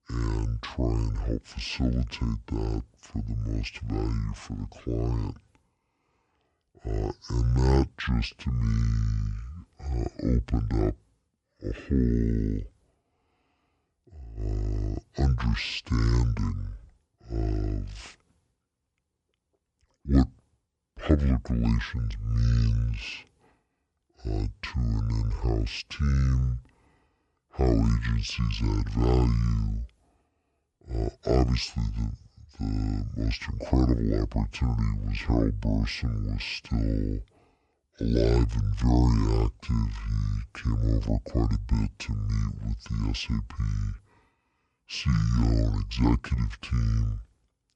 and try and help facilitate that for the most value for the client. Uh, and that just to me, uh, opened up a whole uh, understanding of what public relations means uh, to an in-house team, how agencies add value. Uh, obviously, the the most incredible opportunity was Harold Burson was still alive and very active. He came over quite a bit to meet with the SAP CEO and executive team,